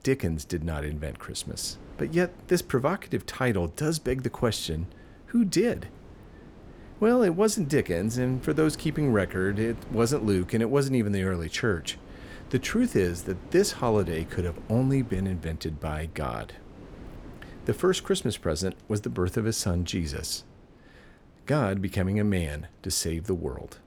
Dickens did not invent Christmas, but yet this provocative title does beg the question. Who did? Well, it wasn't Dickens, and for those keeping record, it wasn't Luke, and it wasn't even the early church. The truth is that this holiday could have only been invented by God. The first Christmas present was the birth of his son, Jesus. God becoming a man to save the world.